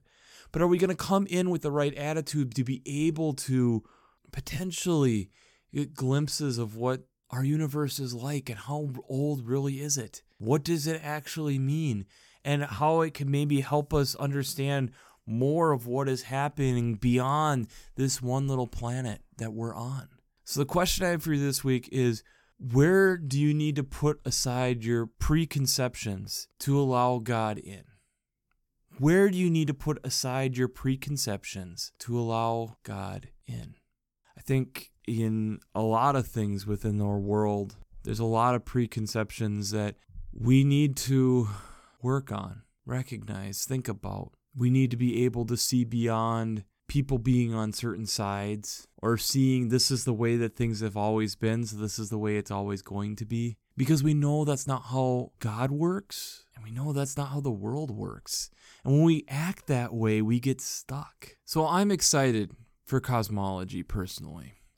But are we going to come in with the right attitude to be able to potentially get glimpses of what our universe is like and how old really is it? What does it actually mean? And how it can maybe help us understand more of what is happening beyond this one little planet that we're on. So, the question I have for you this week is where do you need to put aside your preconceptions to allow God in? Where do you need to put aside your preconceptions to allow God in? I think in a lot of things within our world, there's a lot of preconceptions that we need to work on, recognize, think about. We need to be able to see beyond people being on certain sides or seeing this is the way that things have always been, so this is the way it's always going to be. Because we know that's not how God works, and we know that's not how the world works. And when we act that way, we get stuck. So I'm excited for cosmology personally.